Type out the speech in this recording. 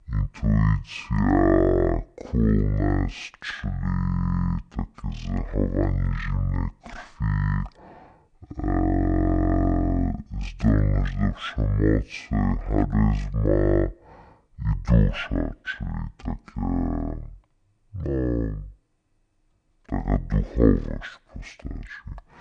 intuicja, coolness, czyli takie zachowanie zimnej krwi, e, zdolność do przemocy, charyzma i dusza, czyli takie... no... Taka duchowość w postaci.